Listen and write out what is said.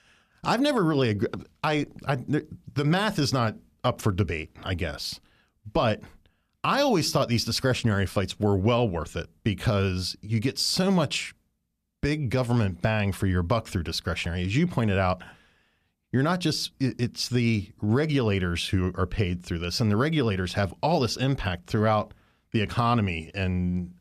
I've never really aggr- I, I, the math is not up for debate, I guess, but I always thought these discretionary fights were well worth it because you get so much big government bang for your buck through discretionary. As you pointed out, you're not just it's the regulators who are paid through this and the regulators have all this impact throughout the economy and